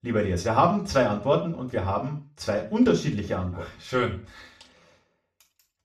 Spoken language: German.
lieber Elias, wir haben zwei Antworten und wir haben zwei unterschiedliche Antworten. Ach, schön.